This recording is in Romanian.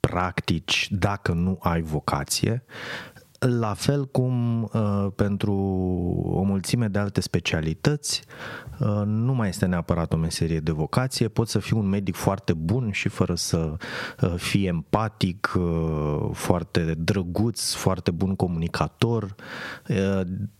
practici dacă nu ai vocație, la fel cum pentru o mulțime de alte specialități, nu mai este neapărat o meserie de vocație, pot să fiu un medic foarte bun și fără să fie empatic, foarte drăguț, foarte bun comunicator,